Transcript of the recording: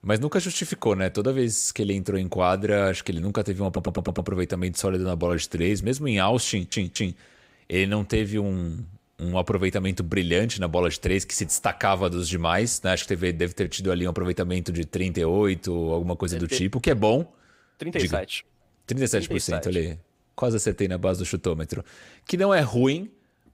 Mas nunca justificou, né? Toda vez que ele entrou em quadra, acho que ele nunca teve um aproveitamento sólido na bola de três. Mesmo em Austin, ele não teve um, um aproveitamento brilhante na bola de três, que se destacava dos demais. Né? Acho que teve, deve ter tido ali um aproveitamento de 38% alguma coisa 30. do tipo, que é bom. 37. Digo, 37%. 37% ali. Quase acertei na base do chutômetro. Que não é ruim,